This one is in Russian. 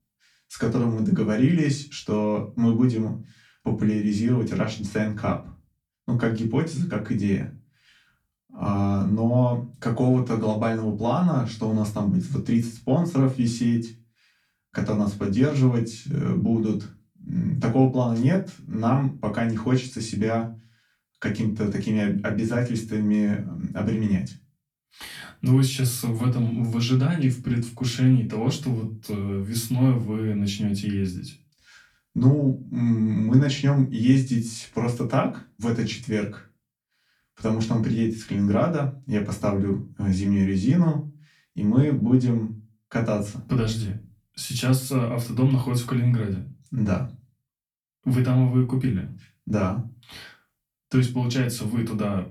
с которым мы договорились, что мы будем популяризировать Russian Design Cup. Ну, как гипотеза, как идея. Но какого-то глобального плана, что у нас там будет вот 30 спонсоров висеть, которые нас поддерживать будут, такого плана нет. Нам пока не хочется себя какими-то такими обязательствами обременять. Ну, вы сейчас в этом в ожидании, в предвкушении того, что вот весной вы начнете ездить? Ну, мы начнем ездить просто так в этот четверг потому что он приедет из Калининграда, я поставлю зимнюю резину, и мы будем кататься. Подожди, сейчас автодом находится в Калининграде? Да. Вы там его и купили? Да. То есть, получается, вы туда